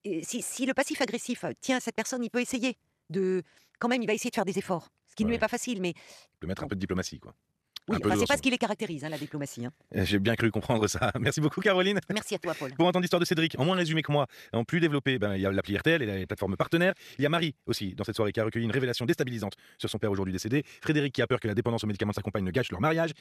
Et si, si le passif agressif euh, tient cette personne, il peut essayer de... Quand même, il va essayer de faire des efforts, ce qui ne lui est pas facile. Mais... Il peut mettre Donc... un peu de diplomatie, quoi. Un oui, enfin, c'est ensemble. pas ce qui les caractérise, hein, la diplomatie. Hein. J'ai bien cru comprendre ça. Merci beaucoup, Caroline. Merci à toi, Paul. Pour entendre l'histoire de Cédric, en moins résumé que moi, en plus développé, ben, il y a l'appli RTL et les plateformes partenaires. Il y a Marie aussi dans cette soirée qui a recueilli une révélation déstabilisante sur son père aujourd'hui décédé, Frédéric qui a peur que la dépendance aux médicaments de sa compagne ne gâche leur mariage,